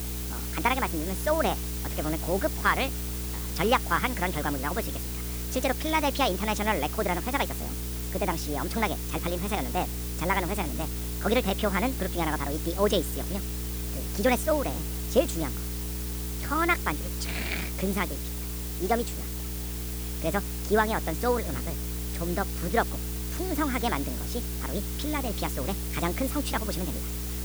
어, 간단하게 말씀드리면 소울의 어떻게 보면 고급화를 어, 전략화한 그런 결과물이라고 볼수 있겠습니다. 실제로 필라델피아 인터내셔널 레코드라는 회사가 있었어요. 그때 당시 엄청나게 잘 팔린 회사였는데 잘 나가는 회사였는데 거기를 대표하는 그룹 중에 하나가 바로 이디 오제이스였고요. 그 기존의 소울의 제일 중요한 거 현악 반주를 쫙 근사게 하 입힙니다. 이 점이 중요합니다. 그래서 기왕의 어떤 소울 음악을 좀더 부드럽고 풍성하게 만든 것이 바로 이 필라델피아 소울의 가장 큰 성취라고 보시면 됩니다.